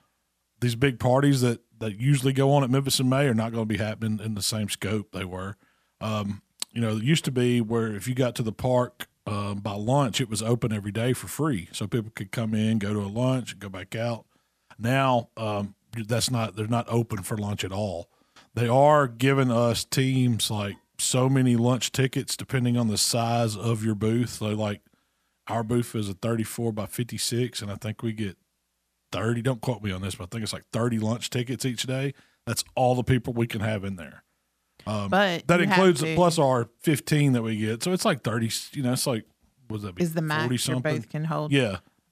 these big parties that, that usually go on at Memphis in May are not going to be happening in the same scope they were. Um, you know, it used to be where if you got to the park uh, by lunch, it was open every day for free. So people could come in, go to a lunch, go back out. Now um, that's not, they're not open for lunch at all. They are giving us teams like, so many lunch tickets depending on the size of your booth. So, like, our booth is a 34 by 56, and I think we get 30. Don't quote me on this, but I think it's like 30 lunch tickets each day. That's all the people we can have in there. Um, but that includes plus our 15 that we get, so it's like 30, you know, it's like what's that be? is the 40 max 40 both can hold. Yeah,